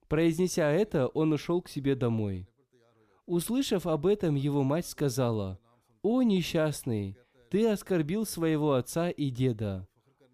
Произнеся это, он ушел к себе домой. Услышав об этом, его мать сказала, ⁇ О, несчастный, ты оскорбил своего отца и деда